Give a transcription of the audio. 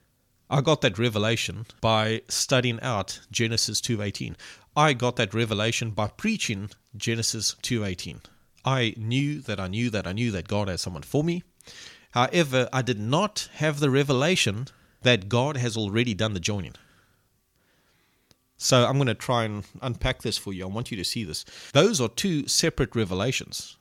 I got that revelation by studying out Genesis 2:18. I got that revelation by preaching Genesis 2:18. I knew that I knew that I knew that God has someone for me. However, I did not have the revelation that God has already done the joining. So I'm going to try and unpack this for you. I want you to see this. Those are two separate revelations.